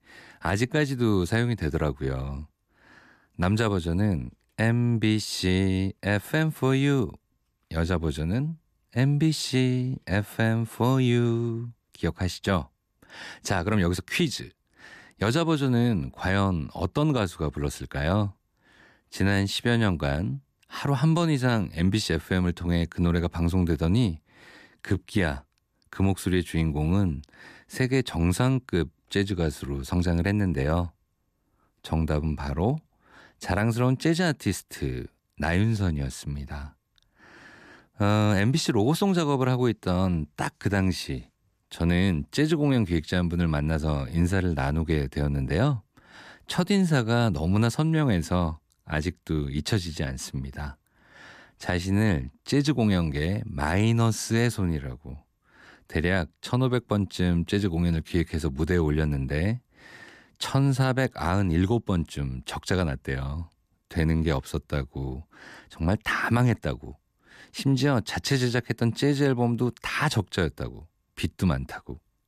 아직까지도 사용이 되더라고요. 남자 버전은 MBC FM4U, 여자 버전은 MBC FM for you. 기억하시죠? 자, 그럼 여기서 퀴즈. 여자 버전은 과연 어떤 가수가 불렀을까요? 지난 10여 년간 하루 한번 이상 MBC FM을 통해 그 노래가 방송되더니 급기야 그 목소리의 주인공은 세계 정상급 재즈 가수로 성장을 했는데요. 정답은 바로 자랑스러운 재즈 아티스트 나윤선이었습니다. 어, MBC 로고송 작업을 하고 있던 딱그 당시, 저는 재즈 공연 기획자 한 분을 만나서 인사를 나누게 되었는데요. 첫 인사가 너무나 선명해서 아직도 잊혀지지 않습니다. 자신을 재즈 공연계 마이너스의 손이라고. 대략 1,500번쯤 재즈 공연을 기획해서 무대에 올렸는데, 1,497번쯤 적자가 났대요. 되는 게 없었다고. 정말 다 망했다고. 심지어 자체 제작했던 재즈 앨범도 다 적자였다고, 빚도 많다고.